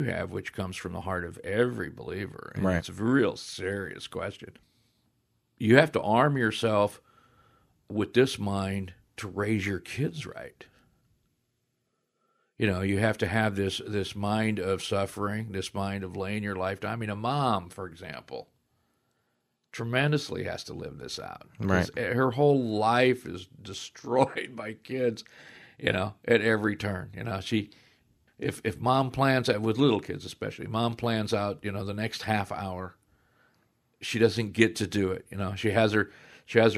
have, which comes from the heart of every believer, and right. it's a real serious question. You have to arm yourself with this mind to raise your kids right. You know, you have to have this this mind of suffering, this mind of laying your life down. I mean, a mom, for example, tremendously has to live this out. Right. Her whole life is destroyed by kids, you know, at every turn. You know, she if if mom plans out with little kids especially, mom plans out, you know, the next half hour. She doesn't get to do it. You know, she has her she has